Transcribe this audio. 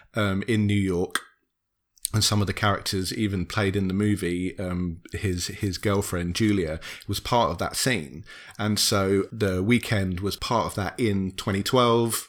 um, in New York, and some of the characters even played in the movie. Um, his his girlfriend Julia was part of that scene, and so the weekend was part of that in 2012.